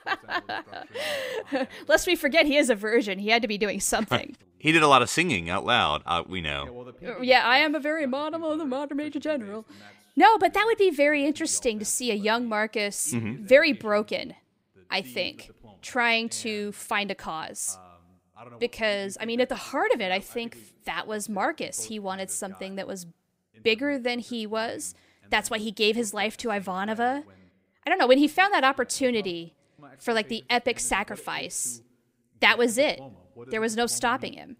Lest we forget he is a virgin. He had to be doing something. He did a lot of singing out loud, uh, we know. Yeah, I am a very model of the modern major general. No, but that would be very interesting to see a young Marcus, mm-hmm. very broken, I think, trying to find a cause. Because, I mean, at the heart of it, I think that was Marcus. He wanted something that was bigger than he was. That's why he gave his life to Ivanova. I don't know, when he found that opportunity for like the epic sacrifice, that was it there was no stopping him